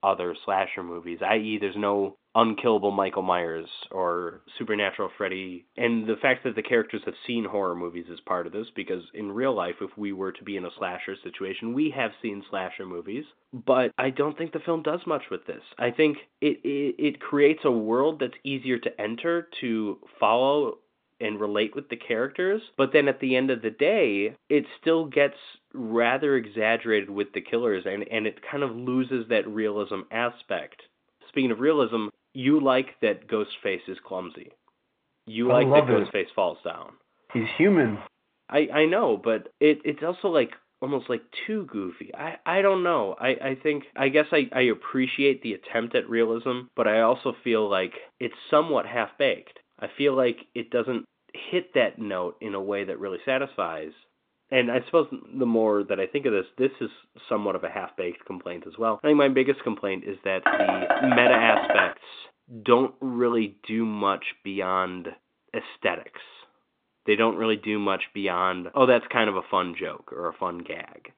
other slasher movies. Ie, there's no unkillable Michael Myers or supernatural Freddy. And the fact that the characters have seen horror movies is part of this because in real life if we were to be in a slasher situation, we have seen slasher movies. But I don't think the film does much with this. I think it it, it creates a world that's easier to enter, to follow and relate with the characters, but then at the end of the day, it still gets rather exaggerated with the killers and, and it kind of loses that realism aspect. Speaking of realism, you like that Ghostface is clumsy. You like that it. Ghostface falls down. He's human. I, I know, but it, it's also like almost like too goofy. I, I don't know. I, I think, I guess I, I appreciate the attempt at realism, but I also feel like it's somewhat half baked. I feel like it doesn't hit that note in a way that really satisfies, and I suppose the more that I think of this, this is somewhat of a half-baked complaint as well. I think my biggest complaint is that the meta aspects don't really do much beyond aesthetics. They don't really do much beyond, oh, that's kind of a fun joke or a fun gag.